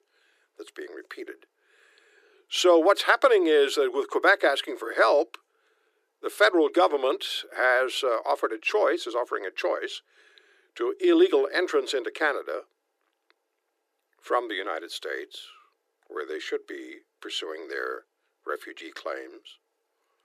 that's being repeated. So, what's happening is that with Quebec asking for help, the federal government has uh, offered a choice, is offering a choice to illegal entrance into Canada from the United States, where they should be pursuing their refugee claims.